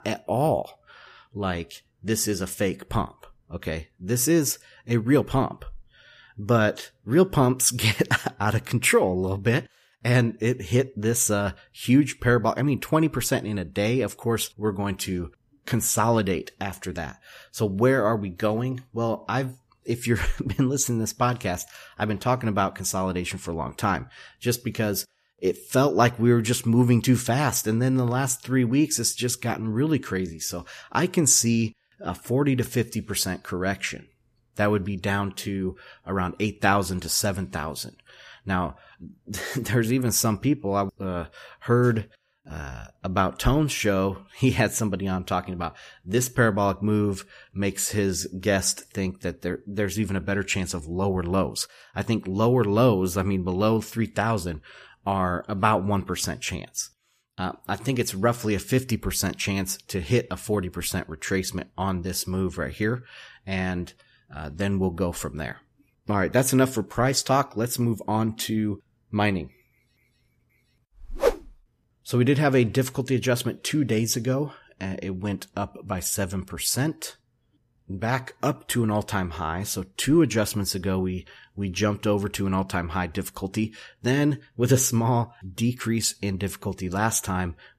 at all like this is a fake pump. Okay. This is a real pump, but real pumps get out of control a little bit. And it hit this, uh, huge parabolic. I mean, 20% in a day. Of course, we're going to consolidate after that. So where are we going? Well, I've, if you've been listening to this podcast, I've been talking about consolidation for a long time just because it felt like we were just moving too fast. And then the last three weeks, it's just gotten really crazy. So I can see a 40 to 50% correction. That would be down to around 8,000 to 7,000. Now, there's even some people I uh, heard uh, about Tones show. He had somebody on talking about this parabolic move makes his guest think that there, there's even a better chance of lower lows. I think lower lows, I mean, below 3,000, are about one percent chance. Uh, I think it's roughly a 50 percent chance to hit a 40 percent retracement on this move right here, and uh, then we'll go from there all right that's enough for price talk let's move on to mining so we did have a difficulty adjustment two days ago it went up by 7% back up to an all-time high so two adjustments ago we, we jumped over to an all-time high difficulty then with a small decrease in difficulty last time